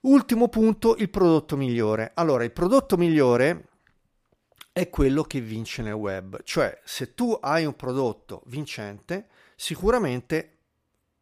ultimo punto il prodotto migliore allora il prodotto migliore è quello che vince nel web cioè se tu hai un prodotto vincente sicuramente